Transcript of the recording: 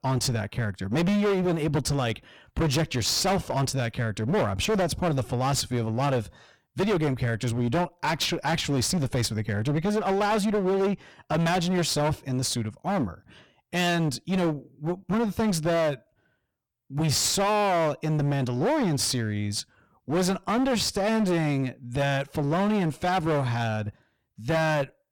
onto that character maybe you're even able to like project yourself onto that character more i'm sure that's part of the philosophy of a lot of video game characters where you don't actually actually see the face of the character because it allows you to really imagine yourself in the suit of armor and you know one of the things that we saw in the mandalorian series was an understanding that Filoni and favro had that